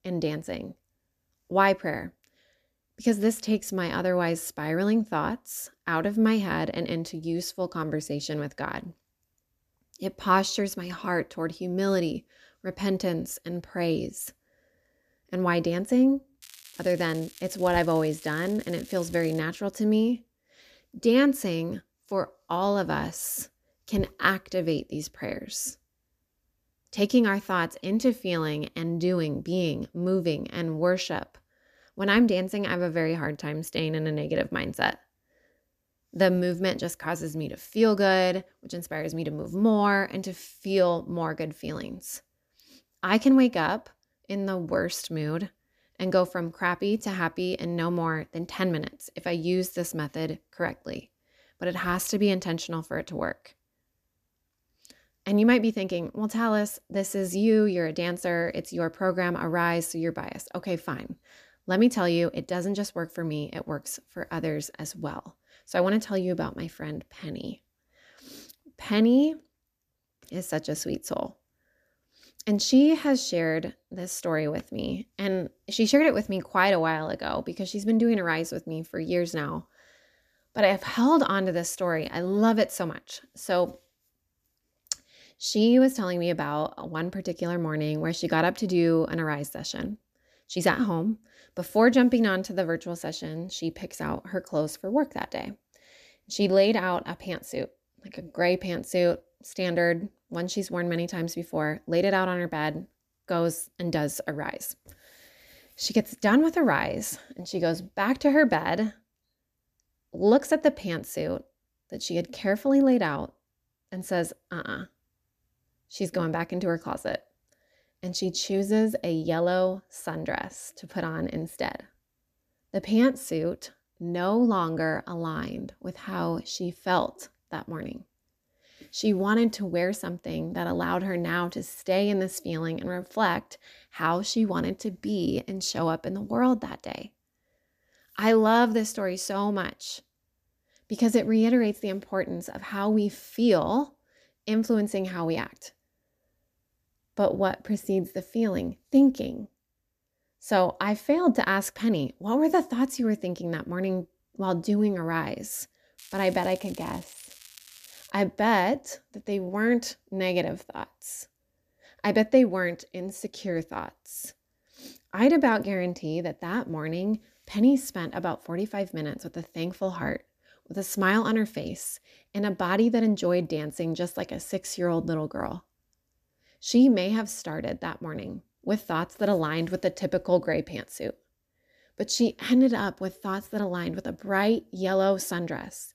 and dancing why prayer because this takes my otherwise spiraling thoughts out of my head and into useful conversation with God. It postures my heart toward humility, repentance, and praise. And why dancing? Other than it's what I've always done and it feels very natural to me, dancing for all of us can activate these prayers. Taking our thoughts into feeling and doing, being, moving, and worship. When I'm dancing, I have a very hard time staying in a negative mindset. The movement just causes me to feel good, which inspires me to move more and to feel more good feelings. I can wake up in the worst mood and go from crappy to happy in no more than 10 minutes if I use this method correctly, but it has to be intentional for it to work. And you might be thinking, well, Talis, this is you, you're a dancer, it's your program, Arise, so you're biased. Okay, fine. Let me tell you, it doesn't just work for me, it works for others as well. So, I want to tell you about my friend Penny. Penny is such a sweet soul. And she has shared this story with me. And she shared it with me quite a while ago because she's been doing a rise with me for years now. But I have held on to this story, I love it so much. So, she was telling me about one particular morning where she got up to do an arise session, she's at home before jumping on to the virtual session she picks out her clothes for work that day she laid out a pantsuit like a gray pantsuit standard one she's worn many times before laid it out on her bed goes and does a rise she gets done with a rise and she goes back to her bed looks at the pantsuit that she had carefully laid out and says uh-uh she's going back into her closet and she chooses a yellow sundress to put on instead. The pantsuit no longer aligned with how she felt that morning. She wanted to wear something that allowed her now to stay in this feeling and reflect how she wanted to be and show up in the world that day. I love this story so much because it reiterates the importance of how we feel influencing how we act. But what precedes the feeling, thinking? So I failed to ask Penny, what were the thoughts you were thinking that morning while doing a rise? But I bet I could guess. I bet that they weren't negative thoughts. I bet they weren't insecure thoughts. I'd about guarantee that that morning, Penny spent about 45 minutes with a thankful heart, with a smile on her face, and a body that enjoyed dancing just like a six year old little girl she may have started that morning with thoughts that aligned with a typical gray pantsuit but she ended up with thoughts that aligned with a bright yellow sundress